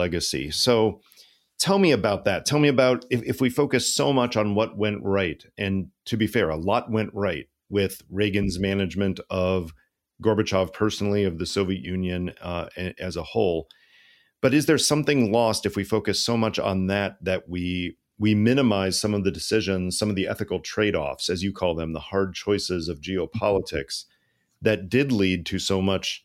so tell me about that tell me about if, if we focus so much on what went right and to be fair a lot went right with reagan's management of gorbachev personally of the soviet union uh, as a whole but is there something lost if we focus so much on that that we we minimize some of the decisions some of the ethical trade-offs as you call them the hard choices of geopolitics that did lead to so much